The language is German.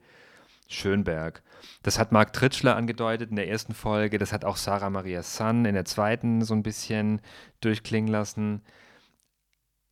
Schönberg. Das hat Marc Tritschler angedeutet in der ersten Folge, das hat auch Sarah Maria Sun in der zweiten so ein bisschen durchklingen lassen.